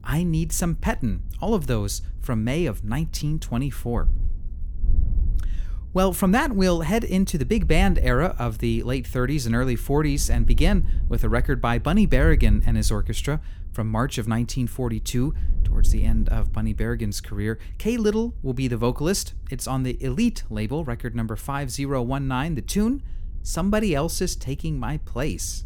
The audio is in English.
I Need Some Petten, all of those from May of 1924. Well, from that, we'll head into the big band era of the late 30s and early 40s and begin with a record by Bunny Berrigan and his orchestra from March of 1942, towards the end of Bunny Berrigan's career. Kay Little will be the vocalist. It's on the Elite label, record number 5019, the tune somebody else is taking my place